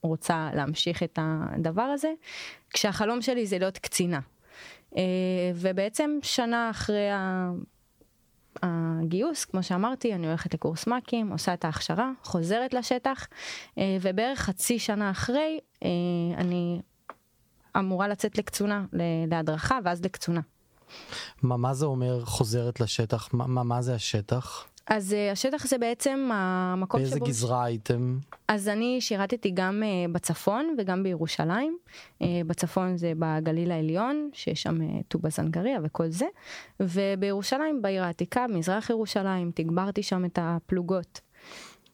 רוצה להמשיך את הדבר הזה, כשהחלום שלי זה להיות קצינה. ובעצם שנה אחרי ה... הגיוס, כמו שאמרתי, אני הולכת לקורס מאקים, עושה את ההכשרה, חוזרת לשטח, ובערך חצי שנה אחרי, אני אמורה לצאת לקצונה, להדרכה, ואז לקצונה. מה, מה זה אומר חוזרת לשטח? מה, מה, מה זה השטח? אז השטח זה בעצם המקום באיזה שבו... באיזה גזרה הייתם? אז אני שירתתי גם בצפון וגם בירושלים. בצפון זה בגליל העליון, שיש שם טובא זנגריה וכל זה, ובירושלים, בעיר העתיקה, במזרח ירושלים, תגברתי שם את הפלוגות.